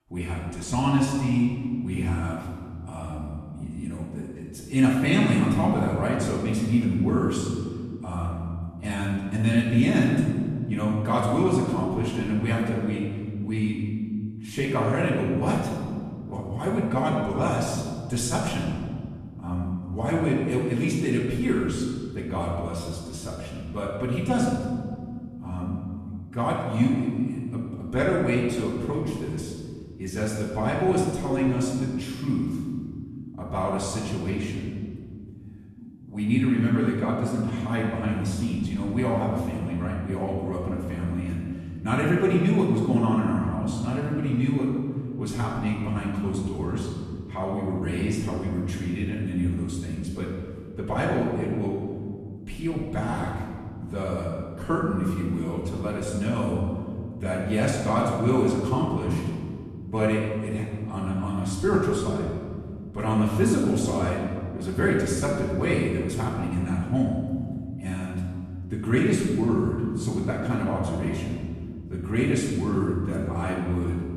we have dishonesty we have You know, it's in a family. On top of that, right? So it makes it even worse. Um, And and then at the end, you know, God's will is accomplished, and we have to we we shake our head and go, "What? Why would God bless deception? Um, Why would at least it appears that God blesses deception? But but He doesn't. Um, God, you a, a better way to approach this is as the Bible is telling us the truth about a situation we need to remember that God doesn't hide behind the scenes you know we all have a family right we all grew up in a family and not everybody knew what was going on in our house not everybody knew what was happening behind closed doors how we were raised how we were treated and any of those things but the Bible it will peel back the curtain if you will to let us know that yes God's will is accomplished but it it on a, on a spiritual side, but on the physical side, it was a very deceptive way that was happening in that home. And the greatest word, so with that kind of observation, the greatest word that I would